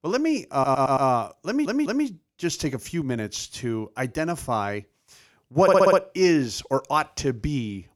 let me uh, let me just take a few minutes to identify what is or ought to be